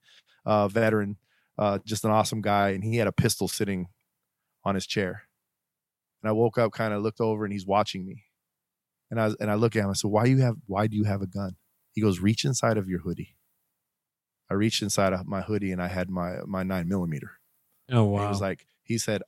uh, veteran, uh, just an awesome guy. And he had a pistol sitting on his chair. And I woke up, kinda of looked over, and he's watching me. And I was, and I look at him, I said, Why you have why do you have a gun? He goes, Reach inside of your hoodie. I reached inside of my hoodie and I had my my nine millimeter. Oh wow. And he was like, he said,